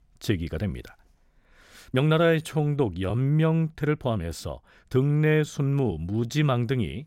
제기가 됩니다. 명나라의 총독 연명태를 포함해서 등내순무 무지망 등이